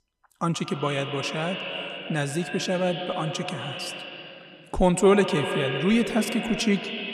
آنچه که باید باشد نزدیک بشود به آنچه که هست کنترل کیفیت روی تسک